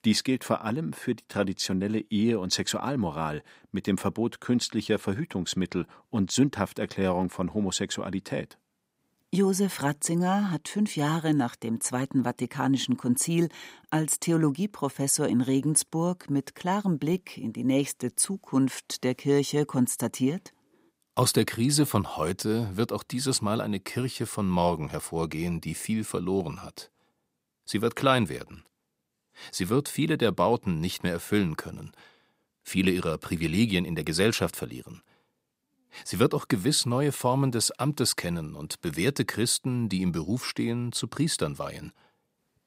Dies gilt vor allem für die traditionelle Ehe und Sexualmoral mit dem Verbot künstlicher Verhütungsmittel und Sündhafterklärung von Homosexualität. Josef Ratzinger hat fünf Jahre nach dem Zweiten Vatikanischen Konzil als Theologieprofessor in Regensburg mit klarem Blick in die nächste Zukunft der Kirche konstatiert Aus der Krise von heute wird auch dieses Mal eine Kirche von morgen hervorgehen, die viel verloren hat. Sie wird klein werden. Sie wird viele der Bauten nicht mehr erfüllen können, viele ihrer Privilegien in der Gesellschaft verlieren. Sie wird auch gewiss neue Formen des Amtes kennen und bewährte Christen, die im Beruf stehen, zu Priestern weihen.